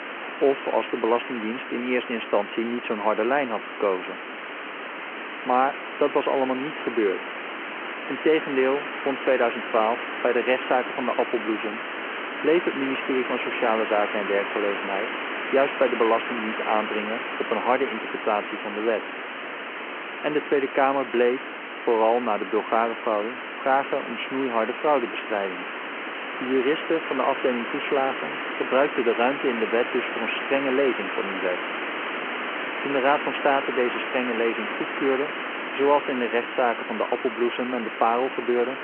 Of als de Belastingdienst in eerste instantie niet zo'n harde lijn had gekozen. Maar dat was allemaal niet gebeurd. Integendeel, rond 2012, bij de rechtszaken van de Appelbloesem, bleef het ministerie van Sociale Zaken en Werkgelegenheid juist bij de Belastingdienst aandringen op een harde interpretatie van de wet. En de Tweede Kamer bleef, vooral na de Bulgare fraude, vragen om snoeiharde fraudebestrijding. De juristen van de afdeling Toeslagen gebruikten de ruimte in de wet dus voor een strenge lezing van die wet. Toen de Raad van State deze strenge lezing goedkeurde, zoals in de rechtszaken van de appelbloesem en de parel gebeurde,